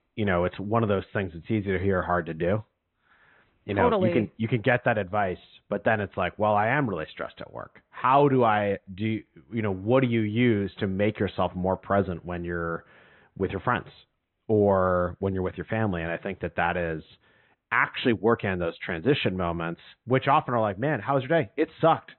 you know, it's one of those things that's easy to hear, hard to do. You totally. know, you can, you can get that advice, but then it's like, well, I am really stressed at work. How do I do, you know, what do you use to make yourself more present when you're with your friends or when you're with your family? And I think that that is actually work on those transition moments, which often are like, man, how was your day? It sucked.